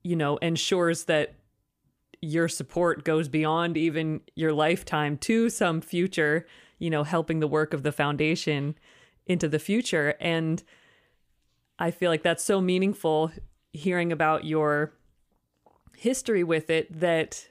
you know ensures that your support goes beyond even your lifetime to some future you know helping the work of the foundation into the future and i feel like that's so meaningful hearing about your history with it that